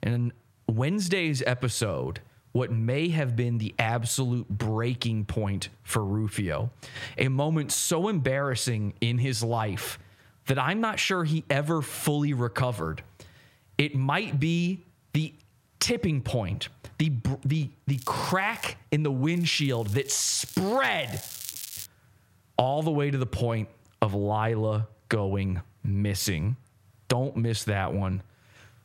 in Wednesday's episode, what may have been the absolute breaking point. For Rufio, a moment so embarrassing in his life that I'm not sure he ever fully recovered. It might be the tipping point, the, the the crack in the windshield that spread all the way to the point of Lila going missing. Don't miss that one.